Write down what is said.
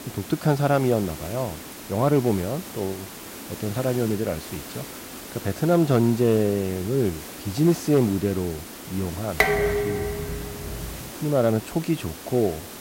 독특한 사람이었나 봐요. 영화를 보면 또 어떤 사람이었는지를 알수 있죠. 그러니까 베트남 전쟁을 비즈니스의 무대로 이용한 네, 아주 흔히 말하는 초기 좋고